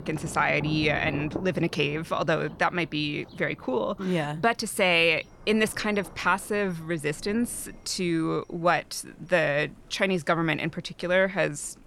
in society and live in a cave, although that might be very cool. Yeah. But to say in this kind of passive resistance to what the Chinese government in particular has